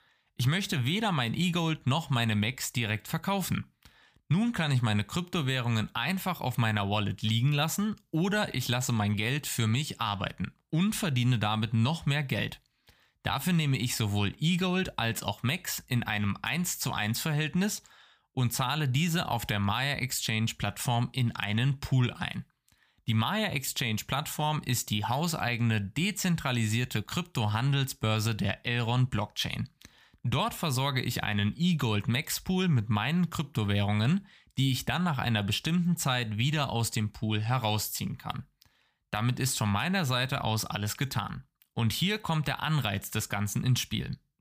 Ich möchte weder mein E-Gold noch meine Max direkt verkaufen. Nun kann ich meine Kryptowährungen einfach auf meiner Wallet liegen lassen oder ich lasse mein Geld für mich arbeiten und verdiene damit noch mehr Geld. Dafür nehme ich sowohl E-Gold als auch Max in einem 1 zu 1 Verhältnis und zahle diese auf der Maya Exchange-Plattform in einen Pool ein. Die Maya Exchange Plattform ist die hauseigene dezentralisierte Kryptohandelsbörse der Elron Blockchain. Dort versorge ich einen E-Gold Max Pool mit meinen Kryptowährungen, die ich dann nach einer bestimmten Zeit wieder aus dem Pool herausziehen kann. Damit ist von meiner Seite aus alles getan. Und hier kommt der Anreiz des Ganzen ins Spiel.